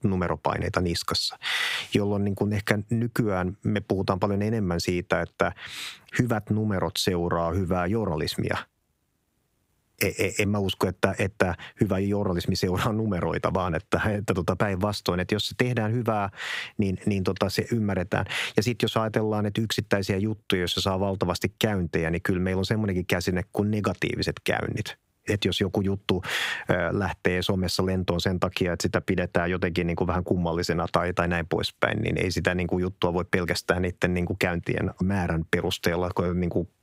numeropaineita niskassa. Jolloin niin ehkä nykyään me puhutaan paljon enemmän siitä, että – Hyvät numerot seuraa hyvää journalismia. E-e- en mä usko, että, että hyvä journalismi seuraa numeroita, vaan että päinvastoin, että tota päin vastoin. Et jos se tehdään hyvää, niin, niin tota se ymmärretään. Ja sitten jos ajatellaan, että yksittäisiä juttuja, joissa saa valtavasti käyntejä, niin kyllä meillä on semmoinenkin käsine kuin negatiiviset käynnit. Että jos joku juttu lähtee somessa lentoon sen takia, että sitä pidetään jotenkin niin kuin vähän kummallisena tai, tai näin poispäin, niin ei sitä niin kuin juttua voi pelkästään niiden niin kuin käyntien määrän perusteella niin kuin